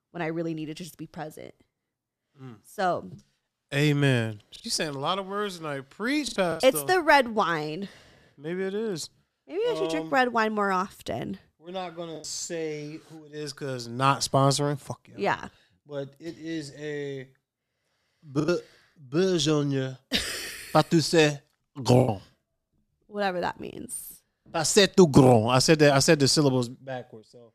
when I really needed to just be present. Mm. So, amen. She's saying a lot of words and I preach, Pastor. It's the red wine. Maybe it is. Maybe um, I should drink red wine more often. We're not going to say who it is because not sponsoring. Fuck you. Yeah. yeah. But it is a Grand. Whatever that means. Passé tout grand. I